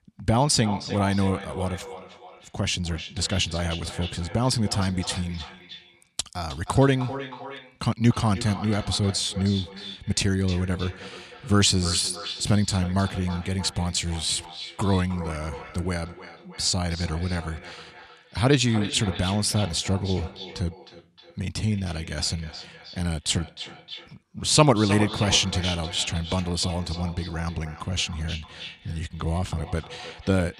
balancing what i know a lot of questions or discussions i have with folks is balancing the time between uh, recording con- new content new episodes new material or whatever versus spending time marketing getting sponsors growing the the web side of it or whatever how did you sort of balance that and struggle Maintain that, I guess. And and a sort of somewhat related question to that, I'll just try and bundle this all into one big rambling question here, and, and then you can go off on it. But the